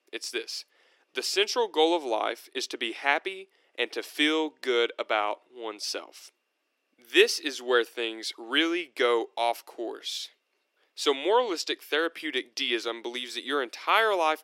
It's this the central goal of life is to be happy and to feel good about oneself. This is where things really go off course. So, moralistic therapeutic deism believes that your entire